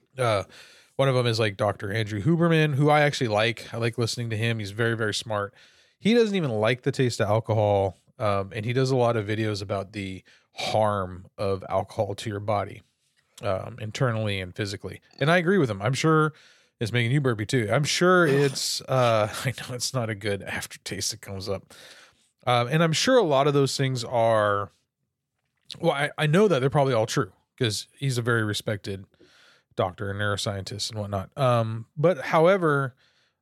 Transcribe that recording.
uh one of them is like Dr. Andrew Huberman, who I actually like. I like listening to him. He's very, very smart. He doesn't even like the taste of alcohol, um, and he does a lot of videos about the harm of alcohol to your body um, internally and physically. And I agree with him. I'm sure it's making you burpy too. I'm sure it's uh, – I know it's not a good aftertaste that comes up. Um, and I'm sure a lot of those things are – well, I, I know that they're probably all true because he's a very respected – Doctor and neuroscientist and whatnot. Um, but however,